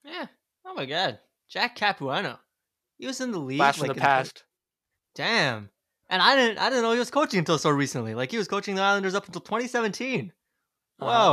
Yeah. Oh my god. Jack Capuano. He was in the league. Last like from the in the past. past. Damn. And I didn't I didn't know he was coaching until so recently. Like he was coaching the Islanders up until twenty seventeen.